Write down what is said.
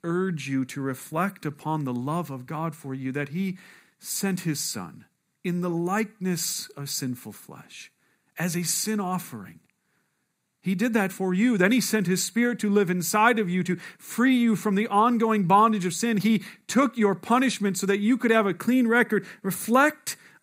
urge you to reflect upon the love of God for you that He sent His Son. In the likeness of sinful flesh, as a sin offering. He did that for you. Then He sent His Spirit to live inside of you, to free you from the ongoing bondage of sin. He took your punishment so that you could have a clean record. Reflect